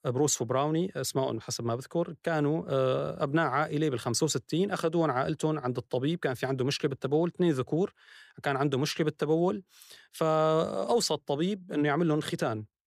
بروس فبراوني اسمائهم حسب ما بذكر كانوا ابناء عائله بال65 اخذون عائلتهم عند الطبيب كان في عنده مشكله بالتبول اثنين ذكور كان عنده مشكله بالتبول فاوصى الطبيب انه يعمل لهم ختان الختان,